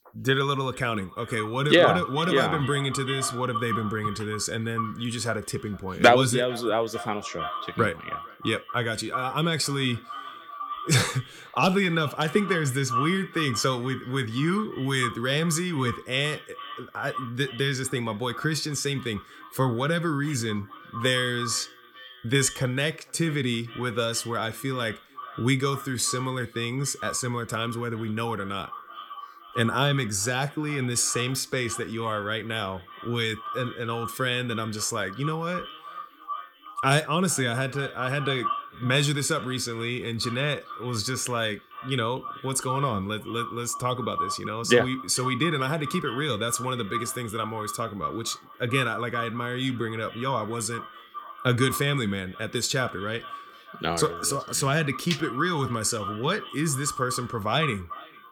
did a little accounting. Okay, what yeah. have what, what have yeah. I been bringing to this? What have they been bringing to this? And then you just had a tipping point. That was, it was yeah, it, that was that was the final straw. Tipping right. Point, yeah. Yep. Yeah, I got you. I, I'm actually. Oddly enough, I think there's this weird thing. So with with you, with Ramsey, with Aunt, I, th- there's this thing. My boy Christian, same thing. For whatever reason, there's this connectivity with us where I feel like we go through similar things at similar times, whether we know it or not. And I'm exactly in this same space that you are right now with an, an old friend, and I'm just like, you know what? I honestly, I had to, I had to. Measure this up recently, and Jeanette was just like, you know, what's going on? Let let let's talk about this, you know. So yeah. we so we did, and I had to keep it real. That's one of the biggest things that I'm always talking about. Which again, I, like, I admire you bringing it up. Yo, I wasn't a good family man at this chapter, right? No, so, really so, so so I had to keep it real with myself. What is this person providing?